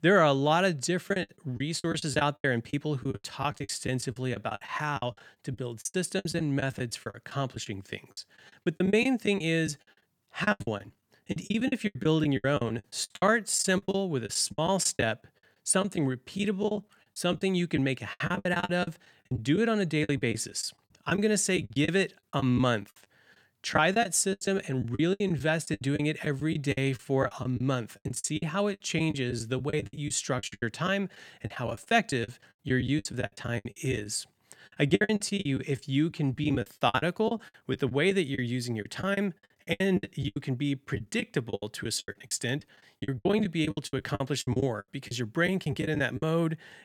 There are a lot of different resources out there and people who have talked extensively about how to build systems and methods for accomplishing things. But the main thing is, have one. And even if you're building your own, start simple with a small step, something repeatable, something you can make a habit out of, and do it on a daily basis. I'm going to say give it a month. Try that system and really invest in doing it every day for a month and see how it changes the way that you structure your time and how effective your use of that time is. I guarantee you, if you can be methodical with the way that you're using your time and you can be predictable to a certain extent, you're going to be able to accomplish more because your brain can get in that mode